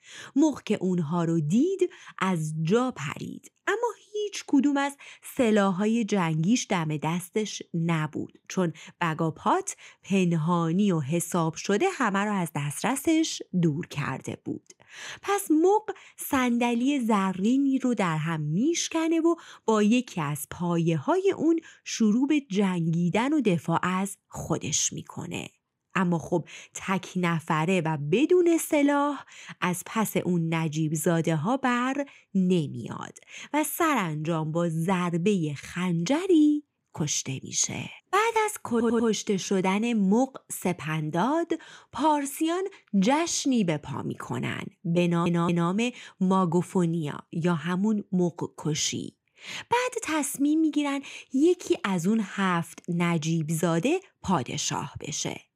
مق که اونها رو دید از جا پرید اما هیچ کدوم از سلاحهای جنگیش دم دستش نبود چون بگاپات پنهانی و حساب شده همه رو از دسترسش دور کرده بود پس موق صندلی زرینی رو در هم میشکنه و با یکی از پایه های اون شروع به جنگیدن و دفاع از خودش میکنه اما خب تک نفره و بدون سلاح از پس اون نجیب زاده ها بر نمیاد و سرانجام با ضربه خنجری میشه. بعد از کشته شدن مق سپنداد پارسیان جشنی به پا میکنن به نام ماگوفونیا یا همون مق کشی بعد تصمیم میگیرن یکی از اون هفت نجیب زاده پادشاه بشه